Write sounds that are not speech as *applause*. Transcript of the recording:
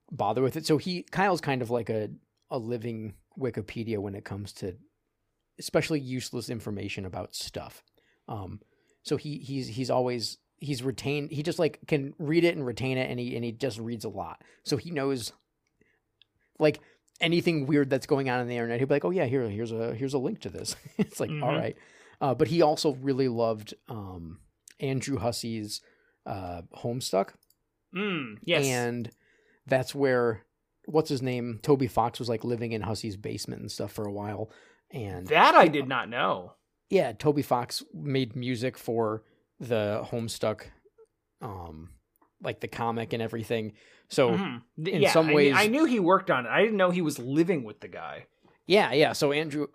bother with it. So he Kyle's kind of like a, a living Wikipedia when it comes to especially useless information about stuff. Um so he he's he's always He's retained he just like can read it and retain it and he and he just reads a lot. So he knows like anything weird that's going on in the internet. He'll be like, Oh yeah, here, here's a here's a link to this. *laughs* it's like mm-hmm. all right. Uh, but he also really loved um, Andrew Hussey's uh, Homestuck. Mm, yes. And that's where what's his name? Toby Fox was like living in Hussey's basement and stuff for a while. And that I did uh, not know. Yeah, Toby Fox made music for the homestuck um like the comic and everything so mm-hmm. the, in yeah, some ways I, I knew he worked on it i didn't know he was living with the guy yeah yeah so andrew